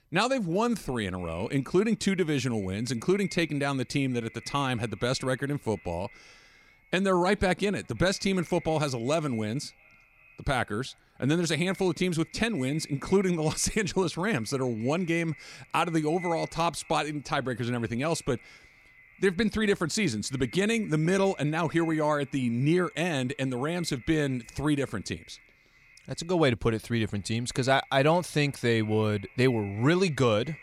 Now they've won three in a row, including two divisional wins, including taking down the team that at the time had the best record in football. And they're right back in it. The best team in football has 11 wins, the Packers, and then there's a handful of teams with 10 wins, including the Los Angeles Rams, that are one game out of the overall top spot in tiebreakers and everything else. But there have been three different seasons, the beginning, the middle, and now here we are at the near end, and the Rams have been three different teams. That's a good way to put it, three different teams, because I, I don't think they would. They were really good,